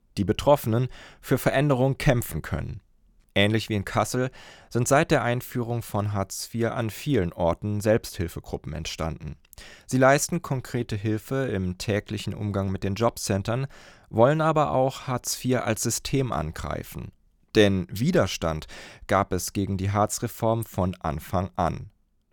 die Betroffenen, für Veränderung kämpfen können. Ähnlich wie in Kassel sind seit der Einführung von Hartz IV an vielen Orten Selbsthilfegruppen entstanden. Sie leisten konkrete Hilfe im täglichen Umgang mit den Jobcentern, wollen aber auch Hartz IV als System angreifen. Denn Widerstand gab es gegen die Hartz-Reform von Anfang an.